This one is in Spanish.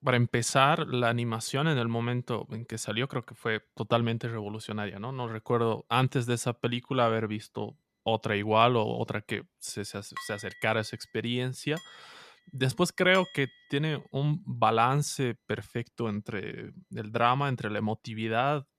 para empezar, la animación en el momento en que salió creo que fue totalmente revolucionaria, ¿no? No recuerdo antes de esa película haber visto otra igual o otra que se, se acercara a esa experiencia. Después creo que tiene un balance perfecto entre el drama, entre la emotividad